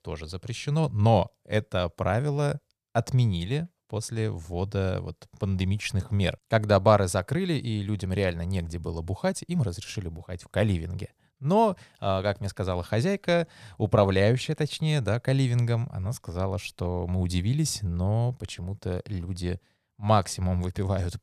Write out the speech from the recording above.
тоже запрещено, но это правило отменили после ввода вот пандемичных мер. Когда бары закрыли и людям реально негде было бухать, им разрешили бухать в каливинге. Но, как мне сказала хозяйка, управляющая, точнее, да, каливингом, она сказала, что мы удивились, но почему-то люди максимум выпивают